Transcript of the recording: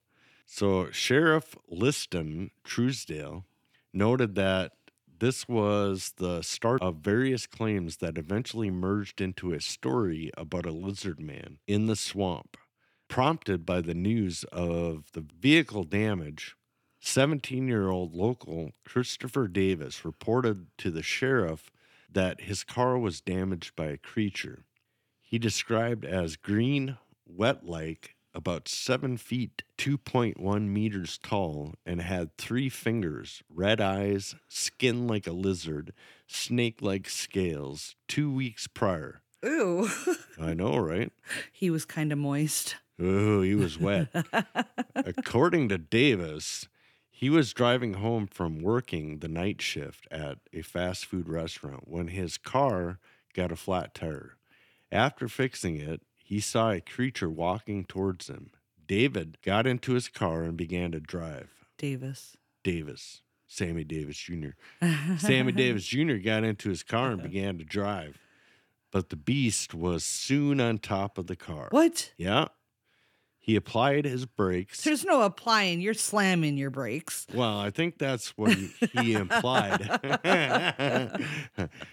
So, Sheriff Liston Truesdale noted that this was the start of various claims that eventually merged into a story about a lizard man in the swamp. Prompted by the news of the vehicle damage, 17 year old local Christopher Davis reported to the sheriff that his car was damaged by a creature he described as green, wet like. About seven feet, 2.1 meters tall, and had three fingers, red eyes, skin like a lizard, snake like scales. Two weeks prior. Ooh. I know, right? He was kind of moist. Ooh, he was wet. According to Davis, he was driving home from working the night shift at a fast food restaurant when his car got a flat tire. After fixing it, he saw a creature walking towards him. David got into his car and began to drive. Davis. Davis. Sammy Davis Jr. Sammy Davis Jr. got into his car uh-huh. and began to drive. But the beast was soon on top of the car. What? Yeah. He applied his brakes. There's no applying, you're slamming your brakes. Well, I think that's what he implied,